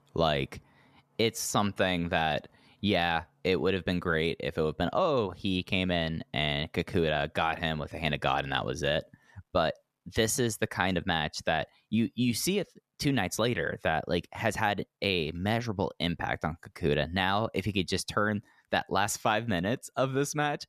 Like it's something that, yeah, it would have been great if it would have been, oh, he came in and Kakuta got him with the hand of God, and that was it. But this is the kind of match that you you see it two nights later that like has had a measurable impact on Kakuta. Now if he could just turn that last five minutes of this match